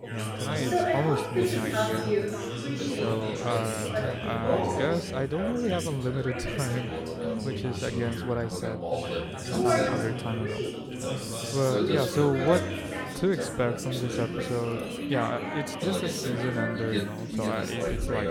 yeah tonight it's almost midnight here so uh yeah i guess i don't really have unlimited time which is against what I said like some other time ago, but yeah. So what to expect from this episode? Yeah, it's just a season under, you know. So I it's